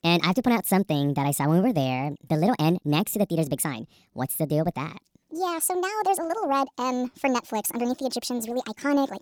And I have to point out something that I saw when we were there the little N next to the theater's big sign. What's the deal with that? Yeah, so now there's a little red N for Netflix underneath the Egyptian's really iconic